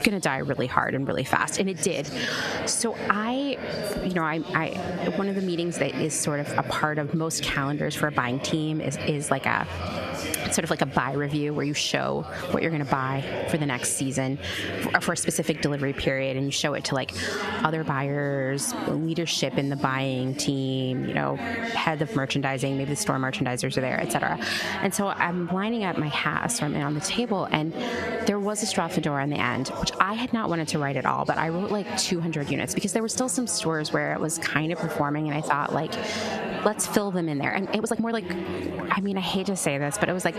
going to die really hard and really fast, and it did. So I you know i i one of the meetings that is sort of a part of most calendars for a buying team is is like a sort of like a buy review where you show what you're going to buy for the next season for, for a specific delivery period and you show it to like other buyers leadership in the buying team you know head of merchandising maybe the store merchandisers are there et cetera. and so i'm lining up my hats so or I'm in on the table and there was a straphadora in the end which i had not wanted to write at all but i wrote like 200 units because there were still some stores where it was kind of performing and i thought like let's fill them in there and it was like more like i mean i hate to say this but it was